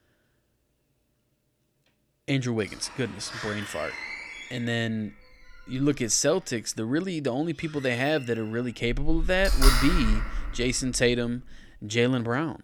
Andrew Wiggins. Goodness, brain fart. And then. You look at Celtics. The really the only people they have that are really capable of that would be Jason Tatum, Jalen Brown.